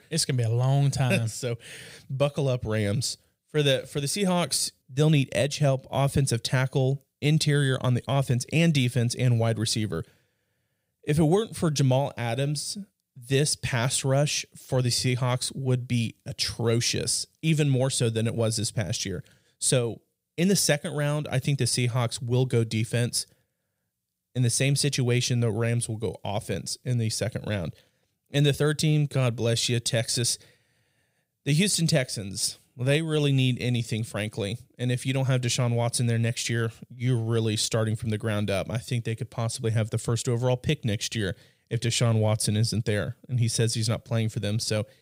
It's going to be a long time. so buckle up Rams for the, for the Seahawks, they'll need edge help, offensive tackle interior on the offense and defense and wide receiver. If it weren't for Jamal Adams, this pass rush for the Seahawks would be atrocious even more so than it was this past year. So in the second round i think the seahawks will go defense in the same situation the rams will go offense in the second round and the third team god bless you texas the houston texans well, they really need anything frankly and if you don't have deshaun watson there next year you're really starting from the ground up i think they could possibly have the first overall pick next year if deshaun watson isn't there and he says he's not playing for them so